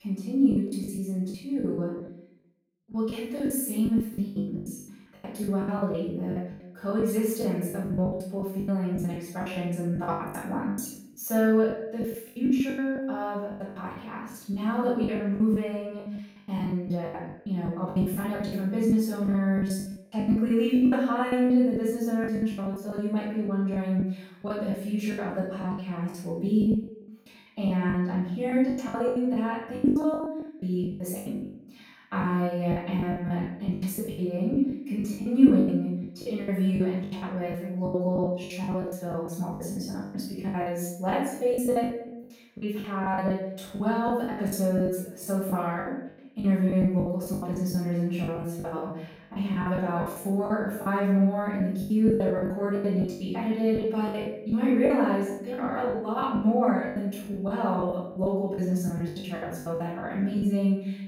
to season two, we'll get those same themes that duality the coexistence of multiple feelings and expressions and thoughts at once so the future of the podcast now that we are moving and uh, you know i'll be in front of different business owners technically leaving behind the business owners in charlottesville you might be wondering what the future of the podcast will be and i'm here to tell you that things will be the same I am anticipating continuing to interview and chat with local Charlottesville small business owners because let's face it, we've had 12 episodes so far interviewing local small business owners in Charlottesville. I have about four or five more in the queue that are recorded and need to be edited, but you might realize there are a lot more than 12 local business owners to charlottesville that are amazing